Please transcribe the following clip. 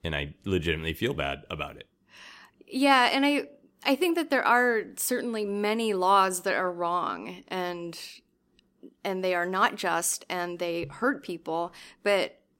and i legitimately feel bad about it yeah and i i think that there are certainly many laws that are wrong and and they are not just and they hurt people but